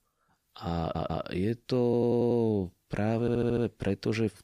a je to práve preto, že v